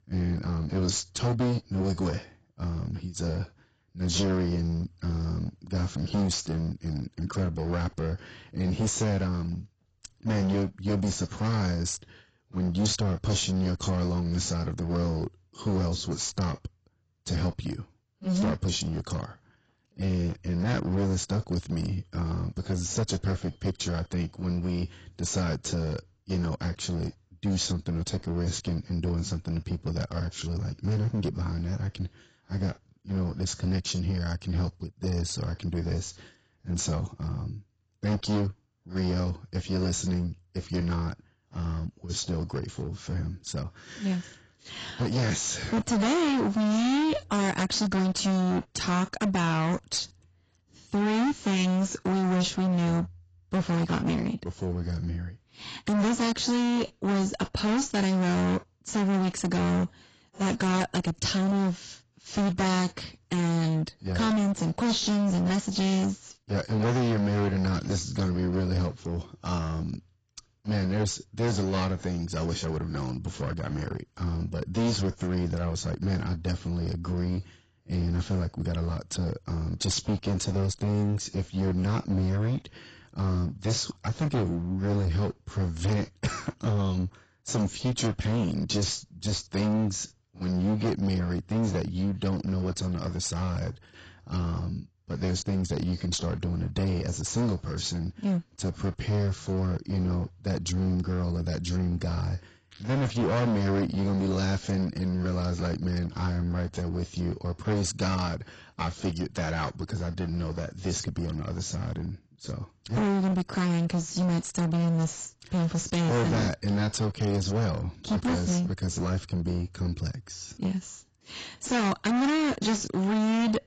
And um, it was Toby Nwigwe. Um, he's a Nigerian um, guy from Houston, an incredible rapper. And he said, um, Man, you'll, you'll be surprised when you start pushing your car along the side of the road, who else would stop to help you mm-hmm. start pushing your car? And, and that really stuck with me uh, because it's such a perfect picture. I think when we decide to you know actually do something or take a risk in, in doing something to people that are actually like, man, I can get behind that. I can, I got you know this connection here. I can help with this or I can do this. And so, um, thank you, Rio, if you're listening. If you're not, um, we're still grateful for him. So. Yes. But yes. But today we are actually going to talk about three things we wish we knew before we got married. Before we got married. And this actually was a post that I wrote several weeks ago that got like a ton of feedback and yeah. comments and questions and messages. Yeah, and whether you're married or not, this is going to be really helpful. Um Man, there's there's a lot of things I wish I would have known before I got married. Um, but these were three that I was like, man, I definitely agree, and I feel like we got a lot to um, just speak into those things. If you're not married, um, this I think it will really help prevent um, some future pain. Just just things when you get married, things that you don't know what's on the other side. Um, But there's things that you can start doing a day as a single person to prepare for, you know, that dream girl or that dream guy. Then, if you are married, you're gonna be laughing and realize, like, man, I am right there with you. Or praise God, I figured that out because I didn't know that this could be on the other side. And so, or you're gonna be crying because you might still be in this painful space. Or that, and that's okay as well. Keep listening because life can be complex. Yes, so I'm gonna just read